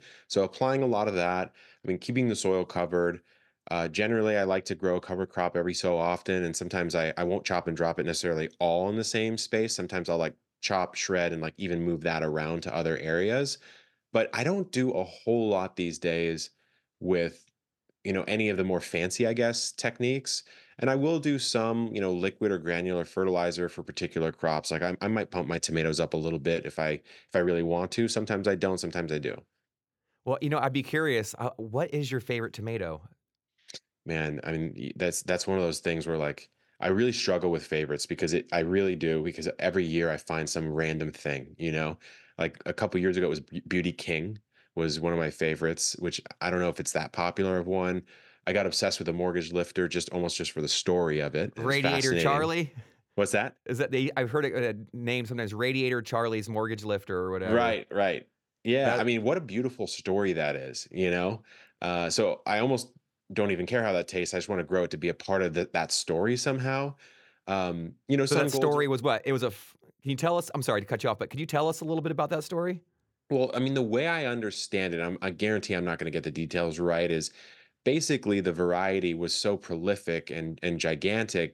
so applying a lot of that i mean keeping the soil covered uh, generally i like to grow cover crop every so often and sometimes I, I won't chop and drop it necessarily all in the same space sometimes i'll like chop shred and like even move that around to other areas but i don't do a whole lot these days with you know any of the more fancy i guess techniques and i will do some you know liquid or granular fertilizer for particular crops like I, I might pump my tomatoes up a little bit if i if i really want to sometimes i don't sometimes i do well you know i'd be curious uh, what is your favorite tomato man i mean that's that's one of those things where like i really struggle with favorites because it i really do because every year i find some random thing you know like a couple years ago it was B- beauty king was one of my favorites which I don't know if it's that popular of one. I got obsessed with a mortgage lifter just almost just for the story of it, it Radiator was Charlie what's that is that the, I've heard a name sometimes Radiator Charlie's mortgage lifter or whatever right right yeah That's, I mean what a beautiful story that is you know uh, so I almost don't even care how that tastes I just want to grow it to be a part of the, that story somehow um, you know so some that story t- was what it was a f- can you tell us I'm sorry to cut you off but could you tell us a little bit about that story? Well, I mean, the way I understand it, I'm, I guarantee I'm not going to get the details right. Is basically the variety was so prolific and and gigantic